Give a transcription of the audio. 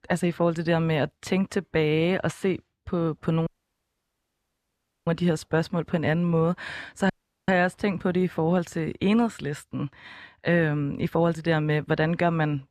altså i forhold til det der med at tænke tilbage og se på på nogle af de her spørgsmål på en anden måde, så har jeg også tænkt på det i forhold til enhedslisten. Øhm, i forhold til det her med, hvordan gør man